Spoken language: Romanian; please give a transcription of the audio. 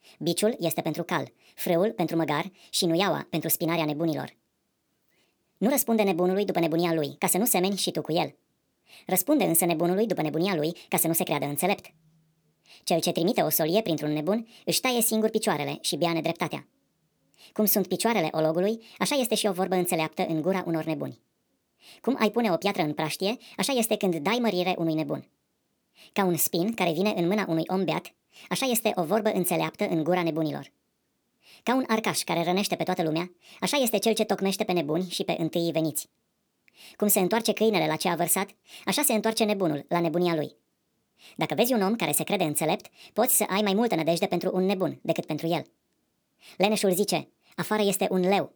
Biciul este pentru cal, frâul pentru măgar și nuiaua pentru spinarea nebunilor. Nu răspunde nebunului după nebunia lui, ca să nu semeni și tu cu el. Răspunde însă nebunului după nebunia lui, ca să nu se creadă înțelept. Cel ce trimite o solie printr-un nebun își taie singur picioarele și bea dreptatea. Cum sunt picioarele ologului, așa este și o vorbă înțeleaptă în gura unor nebuni. Cum ai pune o piatră în praștie, așa este când dai mărire unui nebun. Ca un spin care vine în mâna unui om beat, așa este o vorbă înțeleaptă în gura nebunilor. Ca un arcaș care rănește pe toată lumea, așa este cel ce tocmește pe nebuni și pe întâi veniți. Cum se întoarce câinele la ce a vărsat, așa se întoarce nebunul la nebunia lui. Dacă vezi un om care se crede înțelept, poți să ai mai multă nădejde pentru un nebun decât pentru el. Leneșul zice, afară este un leu,